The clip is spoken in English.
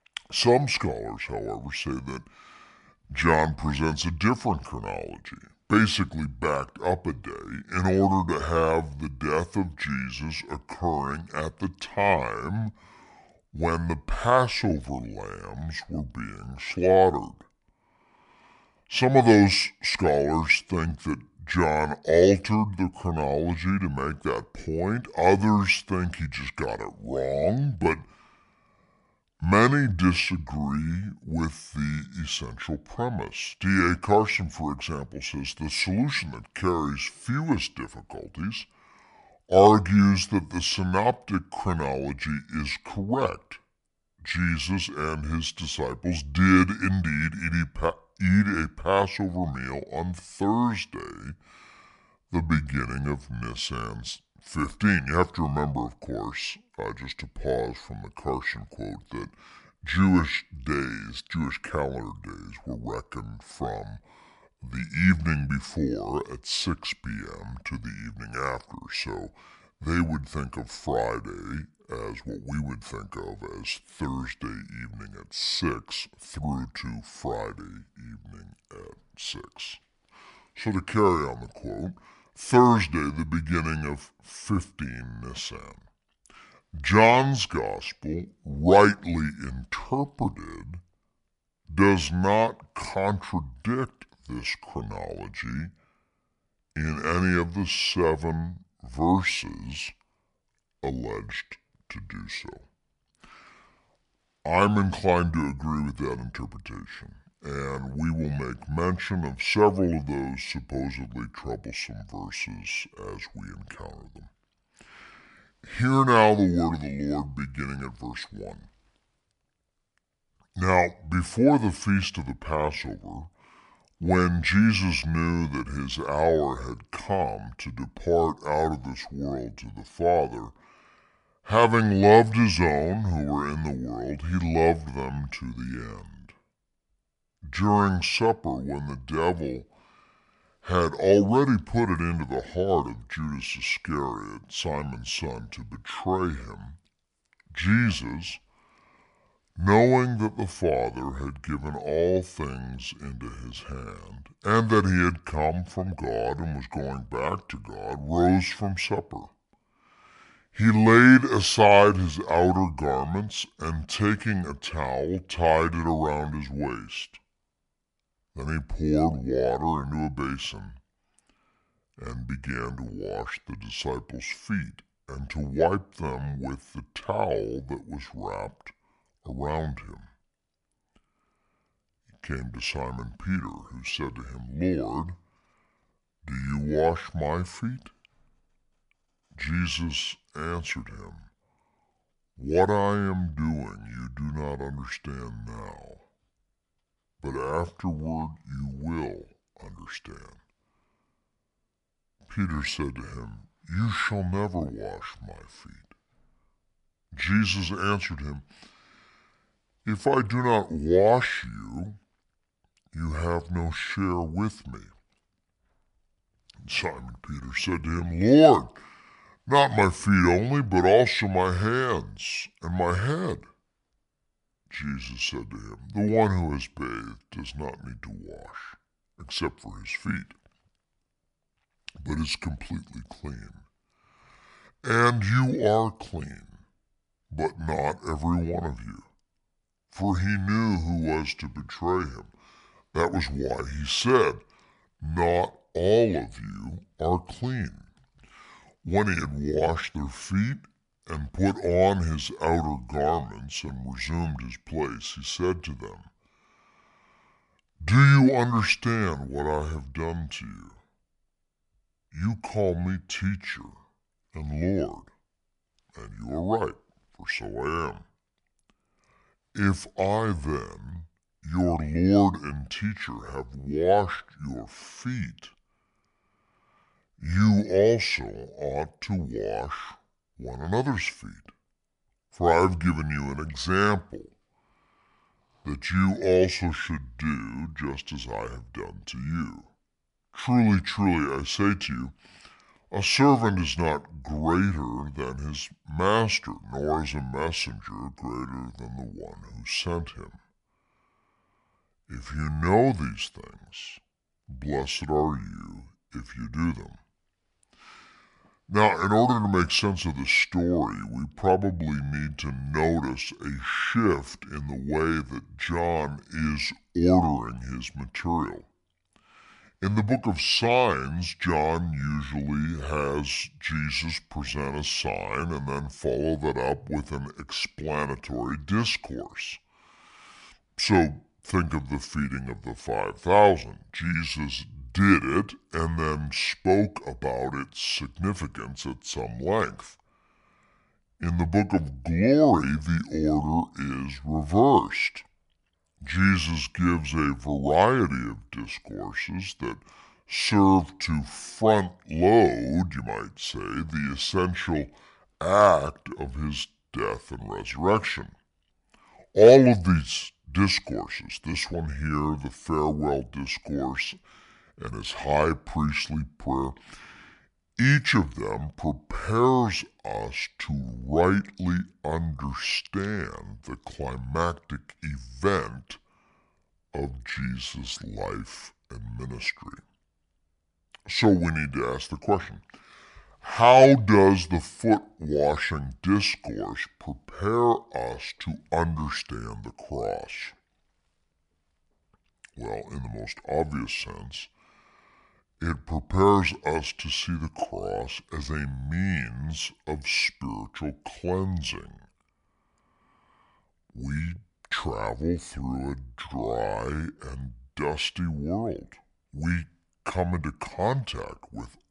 Some scholars, however, say that. John presents a different chronology, basically backed up a day, in order to have the death of Jesus occurring at the time when the Passover lambs were being slaughtered. Some of those scholars think that John altered the chronology to make that point. Others think he just got it wrong, but many disagree with the essential premise. D.A. Carson, for example, says the solution that carries fewest difficulties argues that the synoptic chronology is correct. Jesus and his disciples did indeed eat a Passover meal on Thursday, the beginning of Nissan's 15. You have to remember, of course, uh, just to pause from the Carson quote, that Jewish days, Jewish calendar days, were reckoned from the evening before at 6 p.m. to the evening after. So they would think of Friday as what we would think of as Thursday evening at 6 through to Friday evening at 6. So to carry on the quote, Thursday, the beginning of 15 Nissan. John's gospel, rightly interpreted, does not contradict this chronology in any of the seven verses alleged to do so. I'm inclined to agree with that interpretation, and we will make mention of several of those supposedly troublesome verses as we encounter them. Hear now the word of the Lord beginning at verse 1. Now, before the feast of the Passover, when Jesus knew that his hour had come to depart out of this world to the Father, Having loved his own who were in the world, he loved them to the end. During supper, when the devil had already put it into the heart of Judas Iscariot, Simon's son, to betray him, Jesus, knowing that the Father had given all things into his hand, and that he had come from God and was going back to God, rose from supper. He laid aside his outer garments, and taking a towel, tied it around his waist. Then he poured water into a basin and began to wash the disciples' feet and to wipe them with the towel that was wrapped around him he came to simon peter who said to him lord do you wash my feet jesus answered him what i am doing you do not understand now but afterward you will understand peter said to him you shall never wash my feet jesus answered him if i do not wash you you have no share with me Simon Peter said to him, Lord, not my feet only, but also my hands and my head. Jesus said to him, The one who has bathed does not need to wash, except for his feet, but is completely clean. And you are clean, but not every one of you. For he knew who was to betray him. That was why he said, Not all of you are clean. When he had washed their feet and put on his outer garments and resumed his place, he said to them, Do you understand what I have done to you? You call me teacher and Lord, and you are right, for so I am. If I then, your Lord and teacher, have washed your feet, you also ought to wash one another's feet. For I have given you an example that you also should do just as I have done to you. Truly, truly, I say to you, a servant is not greater than his master, nor is a messenger greater than the one who sent him. If you know these things, Blessed are you if you do them. Now, in order to make sense of the story, we probably need to notice a shift in the way that John is ordering his material. In the book of signs, John usually has Jesus present a sign and then follow that up with an explanatory discourse. So think of the feeding of the 5,000. Jesus did it and then spoke about its significance at some length. In the book of glory, the order is reversed. Jesus gives a variety of discourses that serve to front load, you might say, the essential act of his death and resurrection. All of these discourses, this one here, the farewell discourse, and his high priestly prayer, each of them prepares us to rightly understand the climactic event of Jesus' life and ministry. So we need to ask the question how does the foot washing discourse prepare us to understand the cross? Well in the most obvious sense it prepares us to see the cross as a means of spiritual cleansing we travel through a dry and dusty world we come into contact with